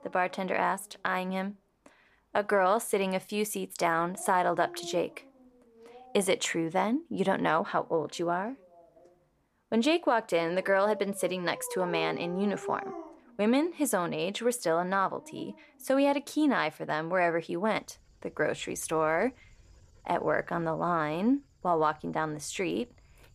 the bartender asked, eyeing him. A girl sitting a few seats down sidled up to Jake. Is it true, then, you don't know how old you are? When Jake walked in, the girl had been sitting next to a man in uniform. Women his own age were still a novelty, so he had a keen eye for them wherever he went the grocery store, at work on the line, while walking down the street.